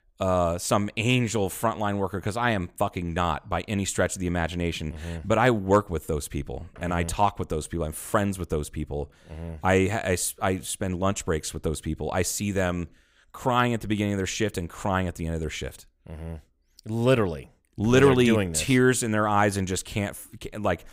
some angel frontline worker because i am fucking not by any stretch of the imagination mm-hmm. but i work with those people mm-hmm. and i talk with those people i'm friends with those people mm-hmm. I, I i spend lunch breaks with those people i see them crying at the beginning of their shift and crying at the end of their shift hmm Literally, literally, tears in their eyes and just can't, can't, like,